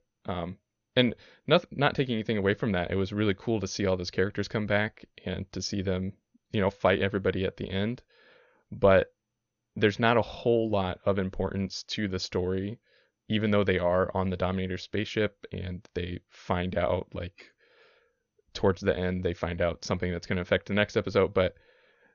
um, and not, not taking anything away from that it was really cool to see all those characters come back and to see them you know fight everybody at the end but there's not a whole lot of importance to the story even though they are on the Dominator spaceship and they find out, like, towards the end, they find out something that's going to affect the next episode. But